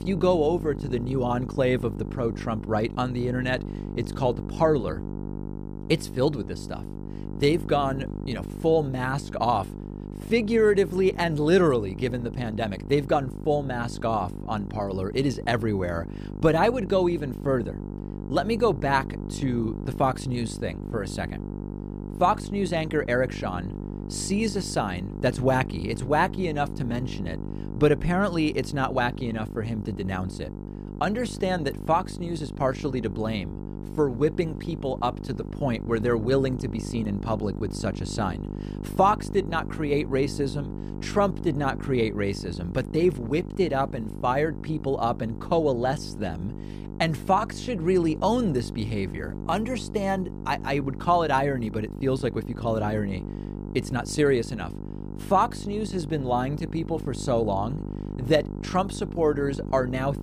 you go over to the new enclave of the pro-Trump right on the internet, it's called Parlor. It's filled with this stuff. They've gone, you know, full mask off. Figuratively and literally, given the pandemic, they've gone full mask off on parlor. It is everywhere. But I would go even further. Let me go back to the Fox News thing for a second. Fox News anchor Eric Shawn sees a sign that's wacky. It's wacky enough to mention it, but apparently, it's not wacky enough for him to denounce it. Understand that Fox News is partially to blame. For whipping people up to the point where they're willing to be seen in public with such a sign. Fox did not create racism. Trump did not create racism, but they've whipped it up and fired people up and coalesced them. And Fox should really own this behavior. Understand, I, I would call it irony, but it feels like if you call it irony, it's not serious enough. Fox News has been lying to people for so long that Trump supporters are now